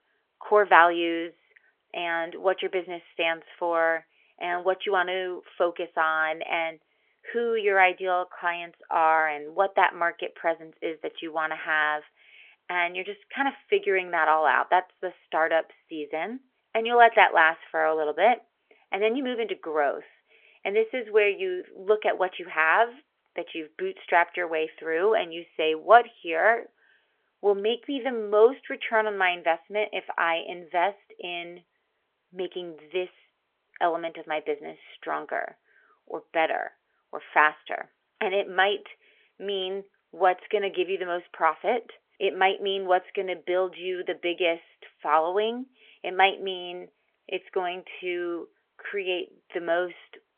core values and what your business stands for and what you want to focus on and who your ideal clients are and what that market presence is that you want to have. And you're just kind of figuring that all out. That's the startup season. And you'll let that last for a little bit. And then you move into growth. And this is where you look at what you have. That you've bootstrapped your way through, and you say, What here will make me the most return on my investment if I invest in making this element of my business stronger or better or faster? And it might mean what's gonna give you the most profit, it might mean what's gonna build you the biggest following, it might mean it's going to create the most